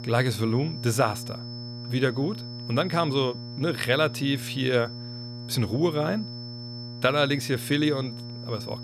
Gleiches Volumen, Desaster. Wieder gut. Und dann kam so, eine relativ hier ein bisschen Ruhe rein, dann allerdings hier Philly und, aber es war auch